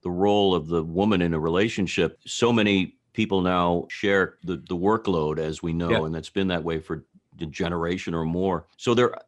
the role of the woman in a relationship. So many people now share the, the workload, as we know, yeah. and that's been that way for a generation or more. So there